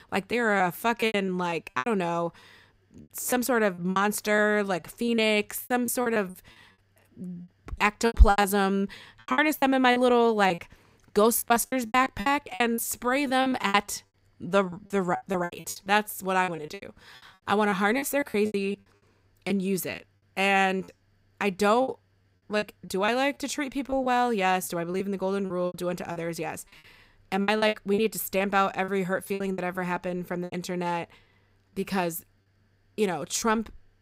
like they're a fucking, like, I don't know, some sort of monster, like Phoenix, some sort of actoplasm harness them in my little like ghostbusters backpack and spray them at the the the right that's what i want to do i want to harness their crazy and use it and i don't like do i like to treat people well yes do i believe in the golden rule do unto others yes am i like we need to stamp out every hurt feeling that ever happened from the internet because you know trump